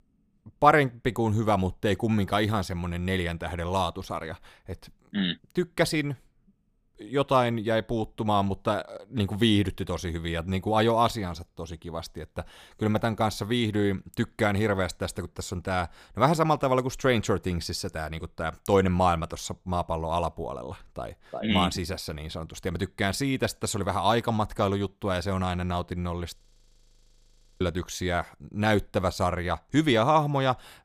parempi kuin hyvä, mutta ei kumminkaan ihan semmoinen neljän tähden laatusarja. Et mm. Tykkäsin jotain jäi puuttumaan, mutta niin viihdytti tosi hyvin ja niin ajo asiansa tosi kivasti. Että kyllä mä tämän kanssa viihdyin. Tykkään hirveästi tästä, kun tässä on tämä, no vähän samalla tavalla kuin Stranger Thingsissa tämä, niin tämä toinen maailma tuossa maapallon alapuolella tai, tai maan sisässä niin sanotusti. Ja mä tykkään siitä, että tässä oli vähän aikamatkailujuttua ja se on aina nautinnollista yllätyksiä, näyttävä sarja, hyviä hahmoja.